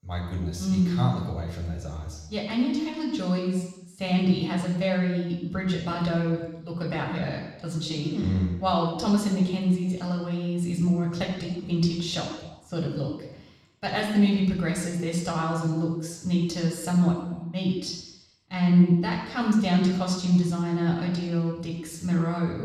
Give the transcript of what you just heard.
my goodness, mm. you can't look away from those eyes. Yeah. And your Taylor Joy's. Sandy has a very Bridget Bardot look about her, doesn't she? Mm. While Thomas and Mackenzie's Eloise is more eclectic, vintage shop sort of look. But as the movie progresses, their styles and looks need to somewhat meet. And that comes down to costume designer Odile Dix Moreau,